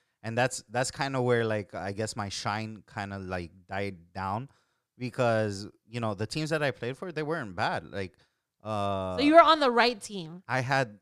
and that's that's kind of where like I guess my shine kind of like died down, because you know the teams that I played for they weren't bad. Like, uh, so you were on the right team. I had